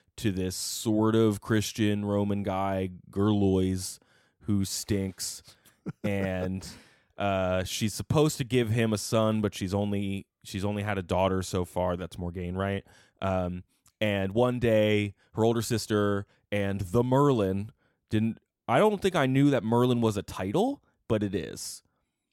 To this sort of Christian Roman guy, Gerlois, who stinks, and uh, she's supposed to give him a son, but she's only she's only had a daughter so far. That's Morgaine, right? Um, and one day, her older sister and the Merlin didn't. I don't think I knew that Merlin was a title, but it is.